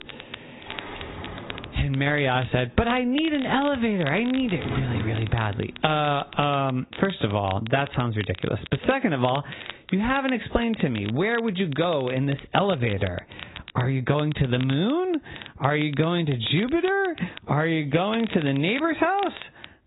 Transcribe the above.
And Mariah said, "But I need an elevator. I need it really, really badly." Uh um first of all, that sounds ridiculous. But second of all, you haven't explained to me where would you go in this elevator? Are you going to the moon? Are you going to Jupiter? Are you going to the neighbor's house?